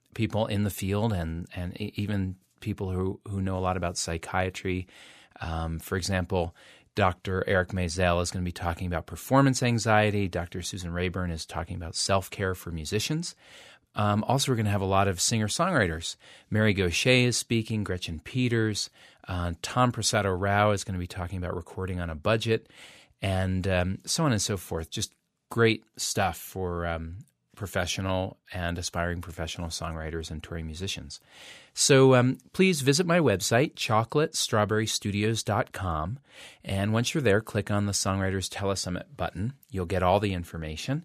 people in the field, and, and even people who, who know a lot about psychiatry. Um, for example, Dr. Eric Mazel is going to be talking about performance anxiety, Dr. Susan Rayburn is talking about self care for musicians. Um, also, we're gonna have a lot of singer songwriters. Mary Gaucher is speaking, Gretchen Peters, uh, Tom Prasado Rao is going to be talking about recording on a budget, and um, so on and so forth. Just great stuff for um, professional and aspiring professional songwriters and touring musicians. So um, please visit my website chocolatestrawberrystudios.com. and once you're there, click on the songwriters Tell us Summit button. You'll get all the information.